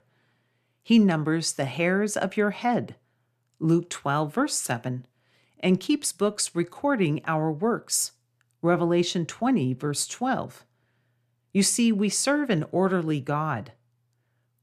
He numbers the hairs of your head, Luke 12, verse 7, and keeps books recording our works, Revelation 20, verse 12. You see, we serve an orderly God.